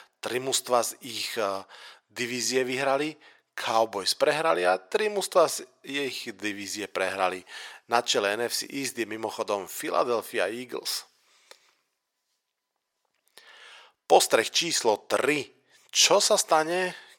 tri mústva z ich uh, divízie vyhrali. Cowboys prehrali a tri mústva z ich divízie prehrali. Na čele NFC East je mimochodom Philadelphia Eagles. Postreh číslo 3. Čo sa stane,